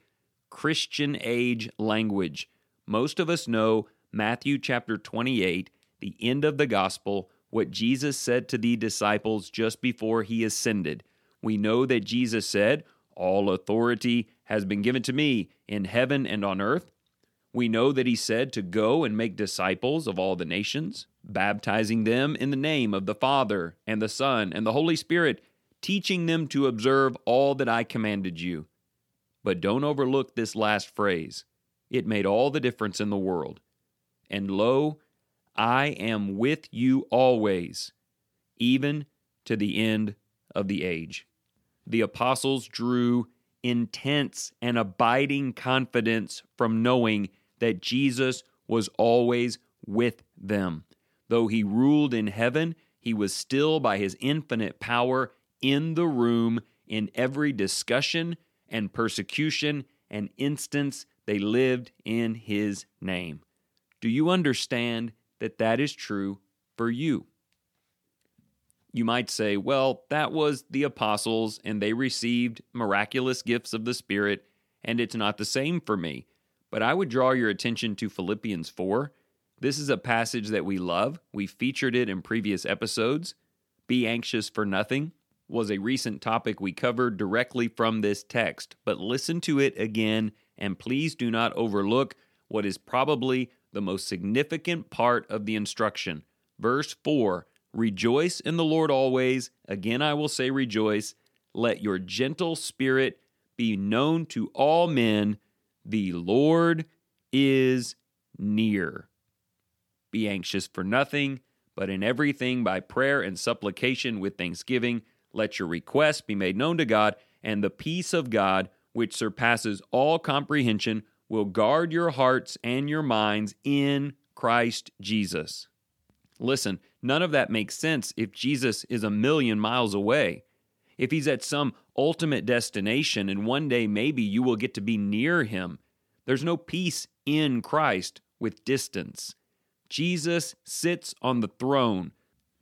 Christian Age language. Most of us know Matthew chapter 28, the end of the gospel, what Jesus said to the disciples just before he ascended. We know that Jesus said, All authority has been given to me in heaven and on earth. We know that he said to go and make disciples of all the nations, baptizing them in the name of the Father and the Son and the Holy Spirit, teaching them to observe all that I commanded you. But don't overlook this last phrase, it made all the difference in the world. And lo, I am with you always, even to the end of the age. The apostles drew intense and abiding confidence from knowing. That Jesus was always with them. Though he ruled in heaven, he was still by his infinite power in the room in every discussion and persecution and instance they lived in his name. Do you understand that that is true for you? You might say, well, that was the apostles and they received miraculous gifts of the Spirit, and it's not the same for me. But I would draw your attention to Philippians 4. This is a passage that we love. We featured it in previous episodes. Be anxious for nothing was a recent topic we covered directly from this text. But listen to it again and please do not overlook what is probably the most significant part of the instruction. Verse 4 Rejoice in the Lord always. Again, I will say rejoice. Let your gentle spirit be known to all men. The Lord is near. Be anxious for nothing, but in everything by prayer and supplication with thanksgiving, let your requests be made known to God, and the peace of God, which surpasses all comprehension, will guard your hearts and your minds in Christ Jesus. Listen, none of that makes sense if Jesus is a million miles away. If he's at some ultimate destination and one day maybe you will get to be near him, there's no peace in Christ with distance. Jesus sits on the throne,